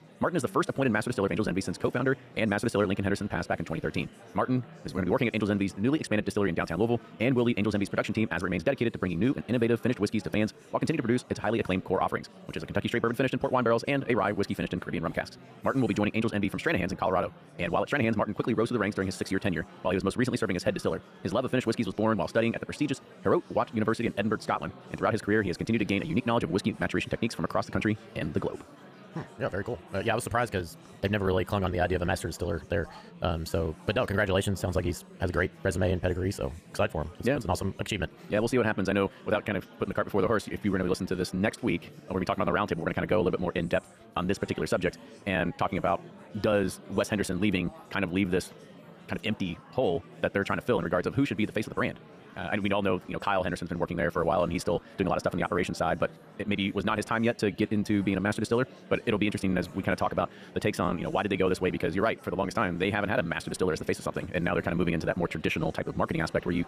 Martin is the first appointed master distiller of Angels Envy since co-founder and master distiller Lincoln Henderson passed back in 2013. Martin, as we're going to be working at Angel's Envy's newly expanded distillery in downtown Louisville and will lead Angel's Envy's production team as it remains dedicated to bringing new and innovative finished whiskeys to fans while continuing to produce its highly acclaimed core offerings, which is a Kentucky straight bourbon finished in port wine barrels and a rye whiskey finished in Caribbean rum casks. Martin will be joining Angel's Envy from Stranahan's in Colorado. And while at Stranahan's, Martin quickly rose through the ranks during his six-year tenure, while he was most recently serving as head distiller. His love of finished whiskeys was born while studying at the prestigious Heriot Watt University in Edinburgh, Scotland. And throughout his career, he has continued to gain a unique knowledge of whiskey maturation techniques from across the country and the globe. Hmm. Yeah, very cool. Uh, yeah, I was surprised because they've never really clung on the idea of a master distiller there. Um, so, but no, congratulations. Sounds like he's has a great resume and pedigree. So. Excited for him. That's, yeah. That's an awesome achievement. Yeah, we'll see what happens. I know without kind of putting the cart before the horse, if you were going to listen to this next week, we're going to be talking about on the roundtable. We're going to kind of go a little bit more in depth on this particular subject and talking about does Wes Henderson leaving kind of leave this kind of empty hole that they're trying to fill in regards of who should be the face of the brand? And uh, we all know you know Kyle Henderson's been working there for a while, and he's still doing a lot of stuff on the operations side. But it maybe was not his time yet to get into being a master distiller. But it'll be interesting, as we kind of talk about the takes on you know why did they go this way because you're right. For the longest time, they haven't had a master distiller as the face of something. and now they're kind of moving into that more traditional type of marketing aspect where you